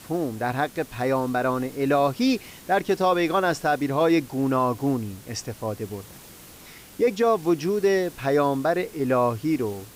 در حق پیامبران الهی در کتابیگان از تعبیرهای گوناگونی استفاده بردن یک جا وجود پیامبر الهی رو